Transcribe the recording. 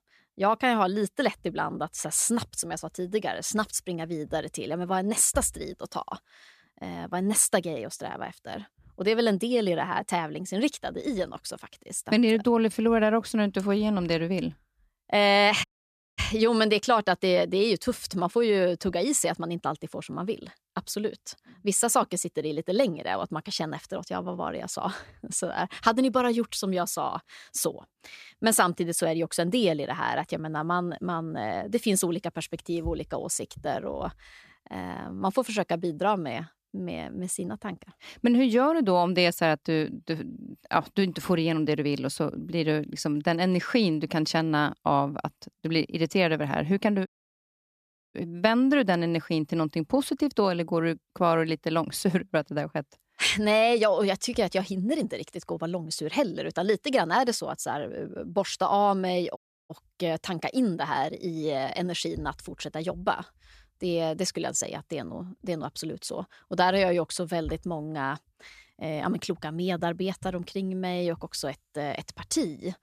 Jag kan ju ha lite lätt ibland att så här snabbt, som jag sa tidigare, snabbt springa vidare till ja, men vad är nästa strid att ta? Eh, vad är nästa grej att sträva efter? Och det är väl en del i det här tävlingsinriktade i en också faktiskt. Men är det dålig förlorare också när du inte får igenom det du vill? Eh, jo men det är klart att det, det är ju tufft, man får ju tugga i sig att man inte alltid får som man vill. Absolut. Vissa saker sitter i lite längre och att man kan känna efteråt, ja vad var det jag sa. Så där. Hade ni bara gjort som jag sa. Så. Men samtidigt så är det också en del i det här, att jag menar, man, man, det finns olika perspektiv, olika åsikter och eh, man får försöka bidra med med, med sina tankar. Men hur gör du då om det är så här att du, du, ja, du inte får igenom det du vill och så blir det liksom, den energin du kan känna av att du blir irriterad över det här... Hur kan du, vänder du den energin till något positivt då eller går du kvar och är lite långsur för att det har skett? Nej, jag, och jag, tycker att jag hinner inte riktigt gå och vara långsur heller. Utan lite grann är det så att borsta borsta av mig och tanka in det här i energin att fortsätta jobba. Det, det skulle jag säga, att det är nog, det är nog absolut så. Och där har jag ju också väldigt många eh, kloka medarbetare omkring mig och också ett, ett parti.